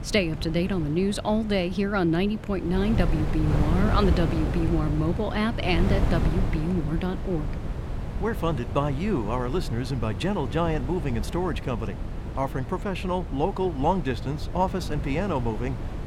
Stay up to date on the news all day here on 90.9 WBWR on the WBWR mobile app and at wbwr.org. We're funded by you, our listeners and by Gentle Giant Moving and Storage Company. Offering professional, local, long distance, office, and piano moving